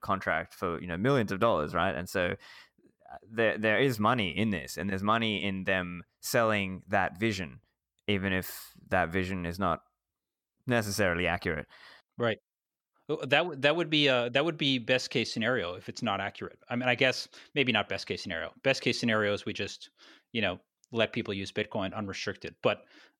contract for you know millions of dollars, right? And so there, there is money in this, and there's money in them selling that vision, even if that vision is not necessarily accurate, right. That would that would be a that would be best case scenario if it's not accurate. I mean, I guess maybe not best case scenario. Best case scenario is we just, you know, let people use Bitcoin unrestricted. But